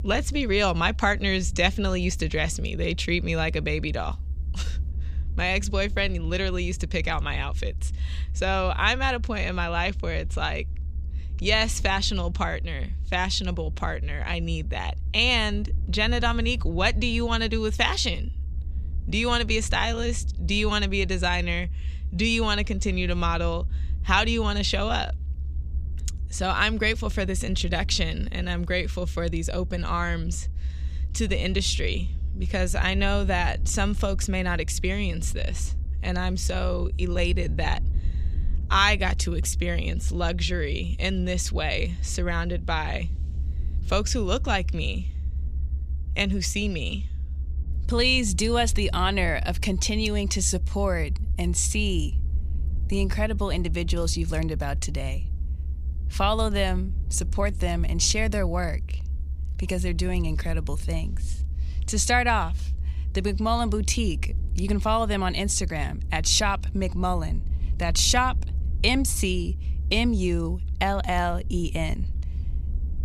let's be real. My partners definitely used to dress me. They treat me like a baby doll. my ex boyfriend literally used to pick out my outfits. So I'm at a point in my life where it's like, yes, fashionable partner, fashionable partner. I need that. And Jenna, Dominique, what do you want to do with fashion? Do you want to be a stylist? Do you want to be a designer? Do you want to continue to model? How do you want to show up? So, I'm grateful for this introduction and I'm grateful for these open arms to the industry because I know that some folks may not experience this. And I'm so elated that I got to experience luxury in this way, surrounded by folks who look like me and who see me. Please do us the honor of continuing to support and see the incredible individuals you've learned about today. Follow them, support them, and share their work because they're doing incredible things. To start off, the McMullen Boutique, you can follow them on Instagram at shopmcmullen, that's Shop McMullen. That's Shop M C M U L L E N.